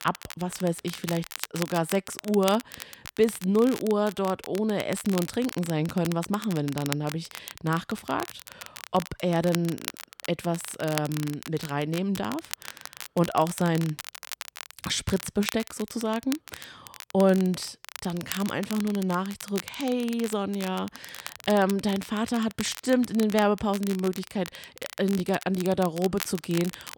ab, was weiß ich, vielleicht sogar 6 Uhr bis 0 Uhr dort ohne essen und trinken sein können, was machen wir denn dann? Dann habe ich nachgefragt, ob er denn etwas ähm, mit reinnehmen darf und auch sein Spritzbesteck sozusagen. Und dann kam einfach nur eine Nachricht zurück, hey Sonja, ähm, dein Vater hat bestimmt in den Werbepausen die Möglichkeit, in die, an die Garderobe zu gehen